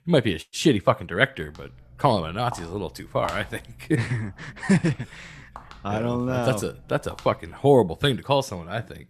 He might be a shitty fucking director, but calling him a Nazi is a little too far, I think. i don't know that's a that's a fucking horrible thing to call someone i